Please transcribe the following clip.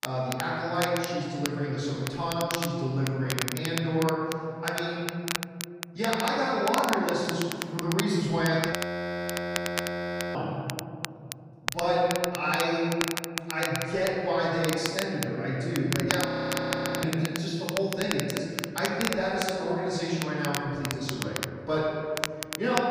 uh, the Acolyte. She's delivering Ahsoka Tano. She's delivering Andor. I mean, yeah, I got a laundry list for the reasons why I think on, but I i get why they extended her i do but yeah mean it's just the whole thing it just i think that is an organization right now in complete disarray but you know